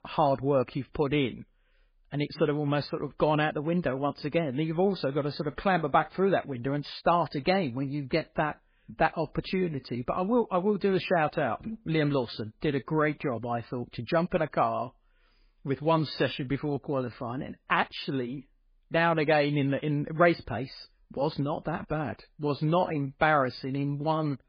hard work you've put in and it's sort of almost sort of gone out the window once again. Then you've also got to sort of clamber back through that window and start again when you get that that opportunity. But I will I will do a shout out. Liam Lawson did a great job, I thought, to jump in a car with one session before qualifying and actually now and again in the in race pace was not that bad. Was not embarrassing in one